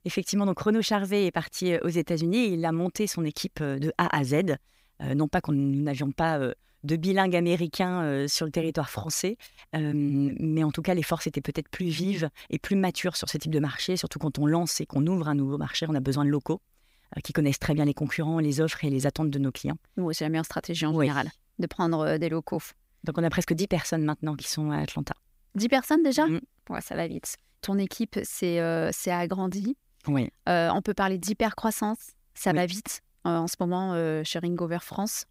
Effectivement, donc Renaud Charvet est parti aux États-Unis. Et il a monté son équipe de A à Z. Euh, non pas qu'on nous n'avions pas. Euh, de bilingues américains euh, sur le territoire français. Euh, mais en tout cas, les forces étaient peut-être plus vives et plus matures sur ce type de marché. Surtout quand on lance et qu'on ouvre un nouveau marché, on a besoin de locaux euh, qui connaissent très bien les concurrents, les offres et les attentes de nos clients. Oui, c'est la meilleure stratégie en oui. général de prendre euh, des locaux. Donc on a presque 10 personnes maintenant qui sont à Atlanta. 10 personnes déjà mmh. ouais, Ça va vite. Ton équipe s'est euh, agrandie. Oui. Euh, on peut parler d'hypercroissance. Ça oui. va vite. Euh, en ce moment, euh, chez Ringover France,